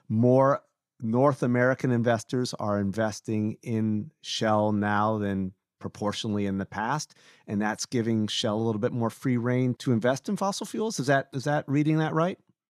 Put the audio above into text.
more. North American investors are investing in Shell now than proportionally in the past, and that's giving Shell a little bit more free reign to invest in fossil fuels? Is that is that reading that right?